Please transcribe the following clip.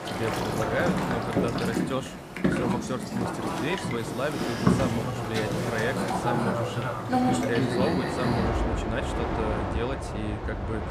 тебе предлагают, но когда ты растешь в своем актерском мастерстве и в своей славе, ты уже сам можешь влиять на проекты, сам можешь их. Реализовывать сам можешь начинать что-то делать и как бы к